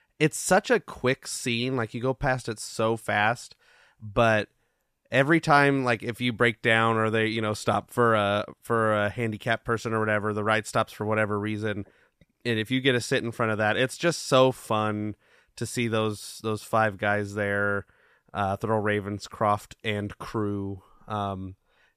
it's such a quick scene; like you go past it so fast, but every time like if you break down or they you know stop for a for a handicap person or whatever the ride stops for whatever reason and if you get to sit in front of that it's just so fun to see those those five guys there uh throw raven'scroft and crew um